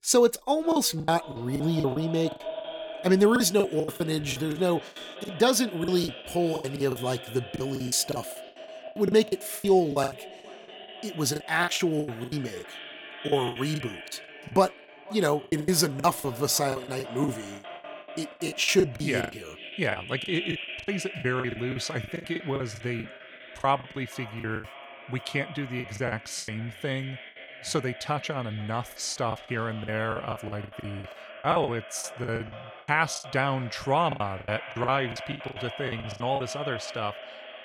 so it's almost not really a remake i mean there is no orphanage there's no it doesn't really pull any of like the billy stuff that would make it feel like it was an actual remake or a reboot but you know, it is enough of a silent night movie. It it should be yeah. in here. Yeah, like it, it plays it very loose. I think it was they probably figured we can't do the exact same thing. So they touch on enough stuff here and there of like the oh, it's the passed down trauma that drives people to things and all this other stuff